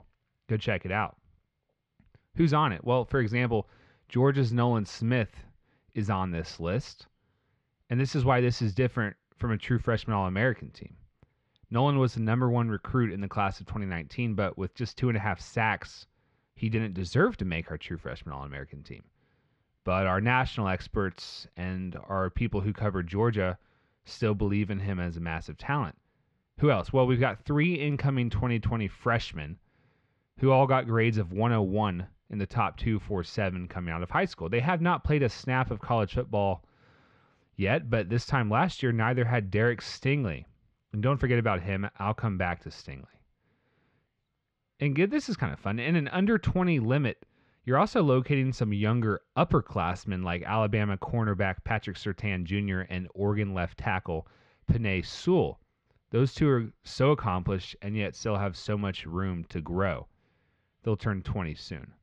Go check it out. Who's on it? Well, for example, Georgia's Nolan Smith is on this list. And this is why this is different from a true freshman All American team. Nolan was the number one recruit in the class of 2019, but with just two and a half sacks, he didn't deserve to make our true freshman All American team. But our national experts and our people who cover Georgia still believe in him as a massive talent. Who else? Well, we've got three incoming 2020 freshmen. Who all got grades of 101 in the top two for seven coming out of high school? They have not played a snap of college football yet, but this time last year, neither had Derek Stingley. And don't forget about him, I'll come back to Stingley. And get, this is kind of fun. In an under 20 limit, you're also locating some younger upperclassmen like Alabama cornerback Patrick Sertan Jr. and Oregon left tackle Panay Sewell. Those two are so accomplished and yet still have so much room to grow. They'll turn 20 soon.